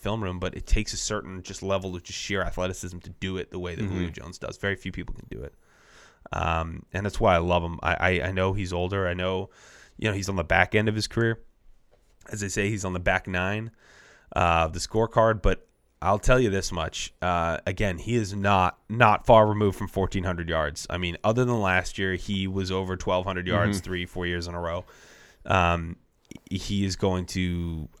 film room. But it takes a certain just level of just sheer athleticism to do it the way that Julio mm-hmm. Jones does. Very few people can do it, um, and that's why I love him. I, I I know he's older. I know, you know, he's on the back end of his career. As they say, he's on the back nine, uh, of the scorecard, but i'll tell you this much uh, again he is not not far removed from 1400 yards i mean other than last year he was over 1200 yards mm-hmm. three four years in a row um, he is going to